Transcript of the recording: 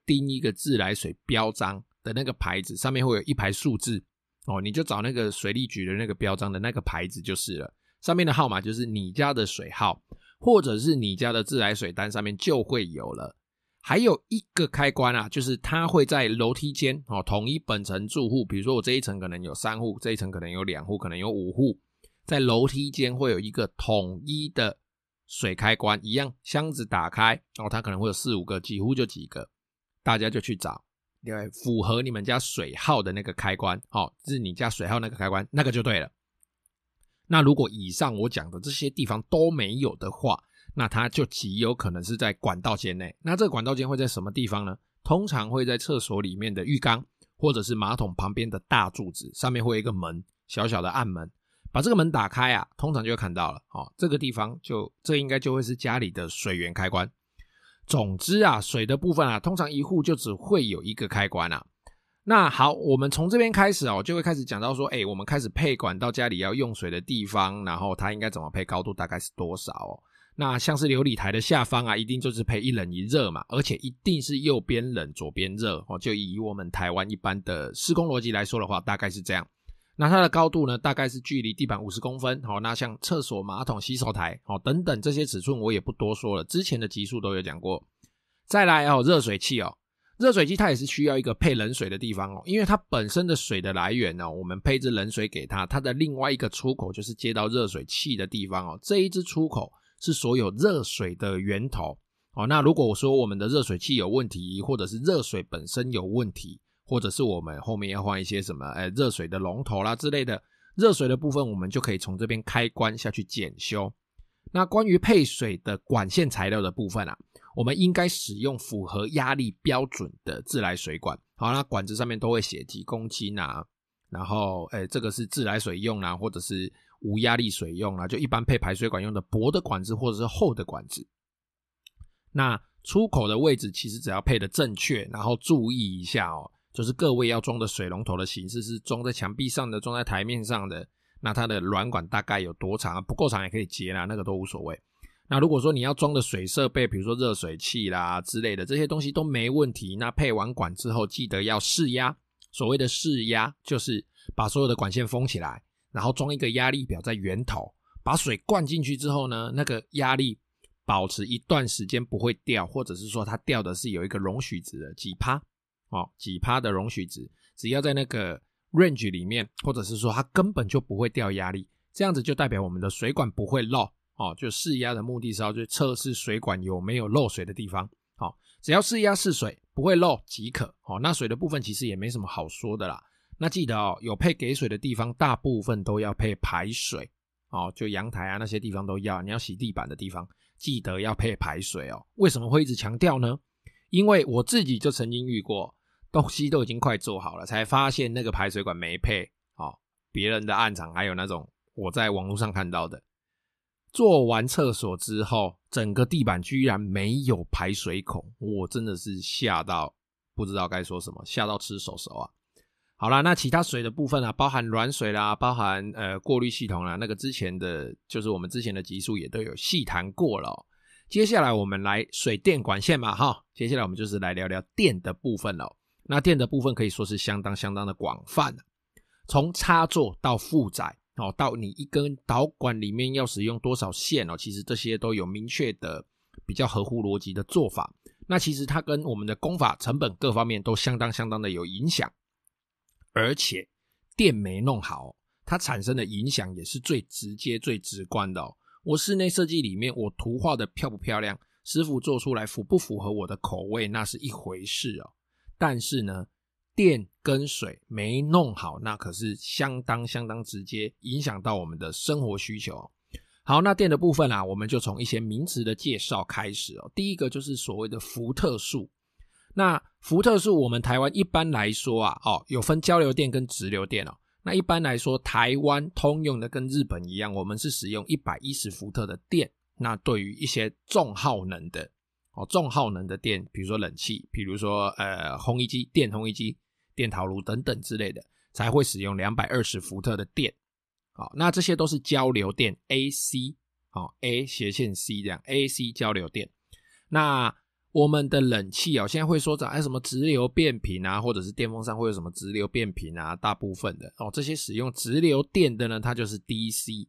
钉一个自来水标章的那个牌子，上面会有一排数字。哦，你就找那个水利局的那个标章的那个牌子就是了，上面的号码就是你家的水号，或者是你家的自来水单上面就会有了。还有一个开关啊，就是它会在楼梯间哦，统一本层住户，比如说我这一层可能有三户，这一层可能有两户，可能有五户，在楼梯间会有一个统一的。水开关一样，箱子打开，哦，它可能会有四五个，几乎就几个，大家就去找，对，符合你们家水号的那个开关，哦，是你家水号那个开关，那个就对了。那如果以上我讲的这些地方都没有的话，那它就极有可能是在管道间内。那这个管道间会在什么地方呢？通常会在厕所里面的浴缸，或者是马桶旁边的大柱子上面会有一个门，小小的暗门。把这个门打开啊，通常就会看到了。哦，这个地方就这个、应该就会是家里的水源开关。总之啊，水的部分啊，通常一户就只会有一个开关啊。那好，我们从这边开始哦，就会开始讲到说，哎，我们开始配管到家里要用水的地方，然后它应该怎么配，高度大概是多少、哦？那像是琉璃台的下方啊，一定就是配一冷一热嘛，而且一定是右边冷，左边热。哦，就以我们台湾一般的施工逻辑来说的话，大概是这样。那它的高度呢，大概是距离地板五十公分。好、哦，那像厕所马桶、洗手台，好、哦、等等这些尺寸我也不多说了，之前的集数都有讲过。再来哦，热水器哦，热水器它也是需要一个配冷水的地方哦，因为它本身的水的来源呢、哦，我们配置冷水给它，它的另外一个出口就是接到热水器的地方哦，这一支出口是所有热水的源头哦。那如果我说我们的热水器有问题，或者是热水本身有问题。或者是我们后面要换一些什么，呃、欸，热水的龙头啦之类的，热水的部分我们就可以从这边开关下去检修。那关于配水的管线材料的部分啊，我们应该使用符合压力标准的自来水管。好，那管子上面都会写几公斤啊，然后，诶、欸、这个是自来水用啦、啊，或者是无压力水用啦、啊，就一般配排水管用的薄的管子或者是厚的管子。那出口的位置其实只要配的正确，然后注意一下哦。就是各位要装的水龙头的形式是装在墙壁上的，装在台面上的。那它的软管大概有多长？不够长也可以截啦，那个都无所谓。那如果说你要装的水设备，比如说热水器啦之类的，这些东西都没问题。那配完管之后，记得要试压。所谓的试压，就是把所有的管线封起来，然后装一个压力表在源头，把水灌进去之后呢，那个压力保持一段时间不会掉，或者是说它掉的是有一个容许值的几趴。哦，几趴的容许值，只要在那个 range 里面，或者是说它根本就不会掉压力，这样子就代表我们的水管不会漏。哦，就试压的目的是要去测试水管有没有漏水的地方。好、哦，只要试压试水不会漏即可。哦，那水的部分其实也没什么好说的啦。那记得哦，有配给水的地方，大部分都要配排水。哦，就阳台啊那些地方都要，你要洗地板的地方，记得要配排水哦。为什么会一直强调呢？因为我自己就曾经遇过，东西都已经快做好了，才发现那个排水管没配啊、哦。别人的暗藏，还有那种我在网络上看到的，做完厕所之后，整个地板居然没有排水孔，我真的是吓到，不知道该说什么，吓到吃手手啊！好啦，那其他水的部分啊，包含软水啦，包含呃过滤系统啦，那个之前的就是我们之前的集数也都有细谈过了、哦。接下来我们来水电管线嘛，哈，接下来我们就是来聊聊电的部分喽、哦。那电的部分可以说是相当相当的广泛，从插座到负载哦，到你一根导管里面要使用多少线哦，其实这些都有明确的、比较合乎逻辑的做法。那其实它跟我们的工法、成本各方面都相当相当的有影响，而且电没弄好，它产生的影响也是最直接、最直观的、哦。我室内设计里面，我图画的漂不漂亮，师傅做出来符不符合我的口味，那是一回事哦。但是呢，电跟水没弄好，那可是相当相当直接影响到我们的生活需求、哦。好，那电的部分啊，我们就从一些名词的介绍开始哦。第一个就是所谓的伏特数，那伏特数我们台湾一般来说啊，哦，有分交流电跟直流电哦。那一般来说，台湾通用的跟日本一样，我们是使用一百一十伏特的电。那对于一些重耗能的哦，重耗能的电，比如说冷气，比如说呃烘衣机、电烘衣机、电陶炉等等之类的，才会使用两百二十伏特的电。好、哦，那这些都是交流电 （AC）、哦。好，A 斜线 C 这样，AC 交流电。那我们的冷气啊、哦，现在会说怎哎什么直流变频啊，或者是电风扇会有什么直流变频啊？大部分的哦，这些使用直流电的呢，它就是 DC